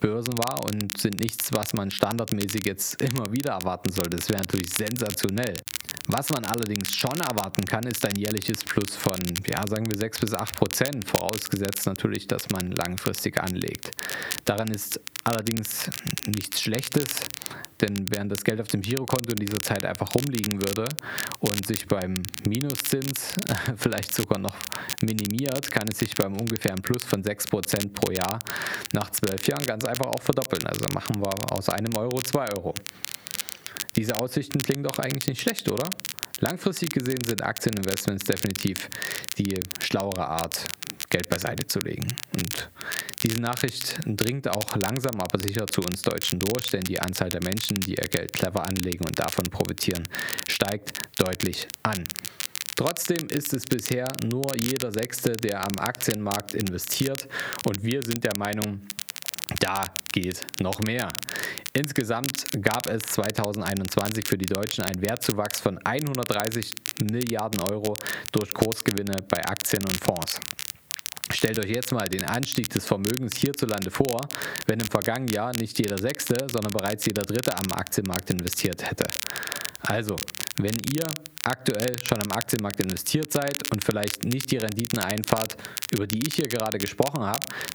Börsen war und sind nichts, was man standardmäßig jetzt immer wieder erwarten sollte. Das wäre natürlich sensationell. Was man allerdings schon erwarten kann, ist ein jährliches Plus von, ja, sagen wir, 6 bis 8%, vorausgesetzt natürlich, dass man langfristig anlegt. Daran ist allerdings nichts Schlechtes. Denn während das Geld auf dem Girokonto in dieser Zeit einfach rumliegen würde und sich beim Minuszins vielleicht sogar noch minimiert, kann es sich beim ungefähren Plus von 6% pro Jahr nach zwölf Jahren ganz einfach auch verdoppeln. Also machen wir aus einem Euro zwei Euro. Diese Aussichten klingen doch eigentlich nicht schlecht, oder? Langfristig gesehen sind Aktieninvestments definitiv die schlauere Art, Geld beiseite zu legen. Und. Diese Nachricht dringt auch langsam, aber sicher zu uns Deutschen durch, denn die Anzahl der Menschen, die ihr Geld clever anlegen und davon profitieren, steigt deutlich an. Trotzdem ist es bisher nur jeder Sechste, der am Aktienmarkt investiert und wir sind der Meinung, da geht noch mehr. Insgesamt gab es 2021 für die Deutschen einen Wertzuwachs von 130 Milliarden Euro durch Kursgewinne bei Aktien und Fonds. Stellt euch jetzt mal den Anstieg des Vermögens hierzulande vor, wenn im vergangenen Jahr nicht jeder Sechste, sondern bereits jeder Dritte am Aktienmarkt investiert hätte. Also, wenn ihr aktuell schon am Aktienmarkt investiert seid und vielleicht nicht die Renditen einfahrt, über die ich hier gerade gesprochen habe,